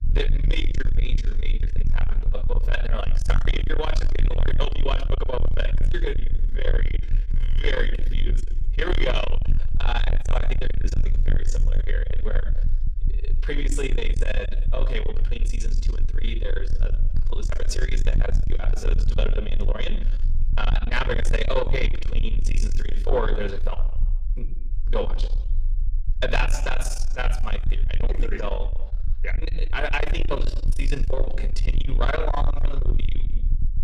that major, major, major things happen in the Book of Boba Fett. And they're like, sorry, if you're watching Mandalorian, hope you watch Book of Boba Fett because you're going to be very, very confused. Here we go. Uh, and so I think they're going to do something very similar here. Where previously they said, okay, well, between seasons two and three, there's a completely separate series that has a few episodes devoted to Mandalorian. Uh, now they're going to say, oh, hey, between seasons three and four, there's a film. Go watch it. That's that's that's my theory. I don't seems think reasonable. they'll. Yeah. I, I think they'll just season four will continue right along from the movie,